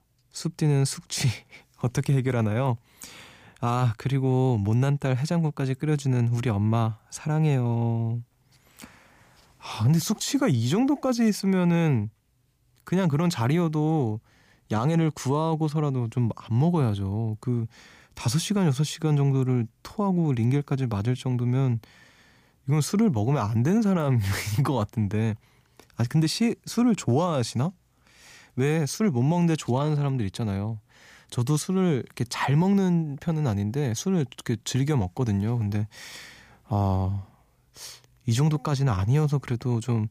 숲 뛰는 숙취 어떻게 해결하나요? 아 그리고 못난 딸 해장국까지 끓여주는 우리 엄마 사랑해요. 아 근데 숙취가 이 정도까지 있으면은 그냥 그런 자리여도 양해를 구하고서라도 좀안 먹어야죠. 그 다섯 시간 여섯 시간 정도를 토하고 링겔까지 맞을 정도면. 이건 술을 먹으면 안 되는 사람인 것 같은데, 아 근데 시, 술을 좋아하시나? 왜 술을 못 먹는데 좋아하는 사람들 있잖아요. 저도 술을 이렇게 잘 먹는 편은 아닌데 술을 이렇게 즐겨 먹거든요. 근데 아이 어, 정도까지는 아니어서 그래도 좀